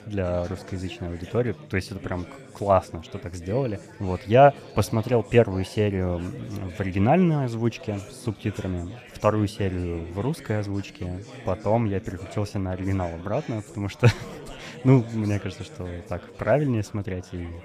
для русскоязычной аудитории. То есть это прям классно, что так сделали. Вот я посмотрел первую серию в оригинальной озвучке с субтитрами, вторую серию в русской озвучке Потом я переключился на оригинал обратно, потому что, ну, мне кажется, что так правильнее смотреть, и